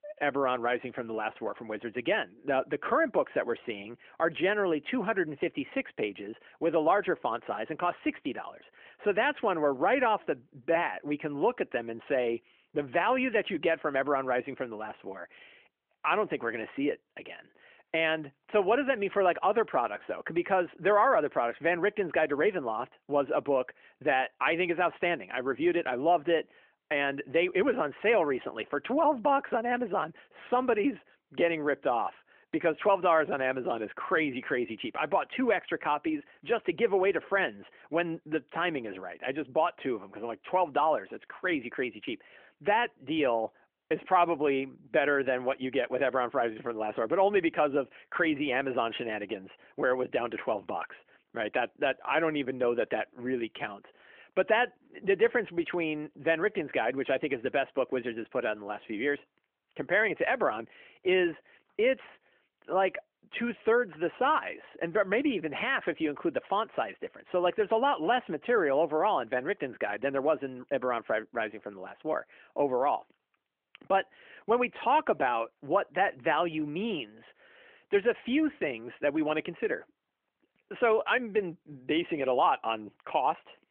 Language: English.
Eberron Rising from the Last War from Wizards again. The, the current books that we're seeing are generally 256 pages with a larger font size and cost $60. So that's one where right off the bat, we can look at them and say, the value that you get from Eberron Rising from the Last War, I don't think we're gonna see it again. And so what does that mean for like other products though? Cause there are other products. Van Richten's Guide to Ravenloft was a book that I think is outstanding. I reviewed it, I loved it, and they it was on sale recently for 12 bucks on Amazon. Somebody's getting ripped off because $12 on Amazon is crazy, crazy cheap. I bought two extra copies just to give away to friends when the timing is right. I just bought two of them because I'm like $12. It's crazy, crazy cheap. That deal. Is probably better than what you get with Eberron Rising from the Last War, but only because of crazy Amazon shenanigans where it was down to twelve bucks. Right? That, that I don't even know that that really counts. But that the difference between Van Richten's Guide, which I think is the best book Wizards has put out in the last few years, comparing it to Eberron, is it's like two thirds the size, and maybe even half if you include the font size difference. So like, there's a lot less material overall in Van Richten's Guide than there was in Eberron Rising from the Last War overall. But when we talk about what that value means, there's a few things that we want to consider. So I've been basing it a lot on cost,